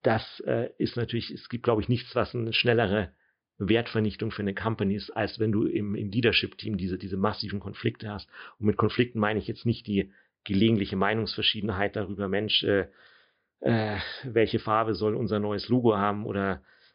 das äh, ist natürlich, es gibt, glaube ich, nichts, was eine schnellere Wertvernichtung für eine Company ist, als wenn du im im Leadership-Team diese, diese massiven Konflikte hast. Und mit Konflikten meine ich jetzt nicht die gelegentliche Meinungsverschiedenheit darüber, Mensch, äh, welche Farbe soll unser neues Logo haben oder